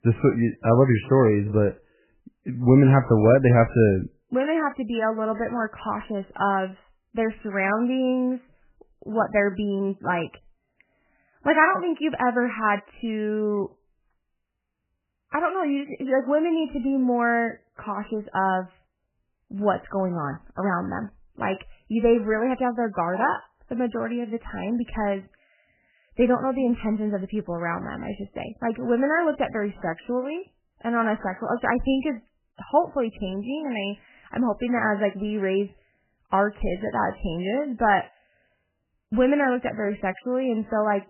the I love your stories but women have to what? They have to Women have to be a little bit more cautious of their surroundings, what they're being like Like I don't think you've ever had to I don't know. You just like women need to be more cautious of what's going on around them. Like you, they really have to have their guard up the majority of the time because they don't know the intentions of the people around them. I should say, like women are looked at very sexually and on a sexual. Which I think is hopefully changing, and I I'm hoping that as like we raise our kids that that changes, but women are looked at very sexually and so like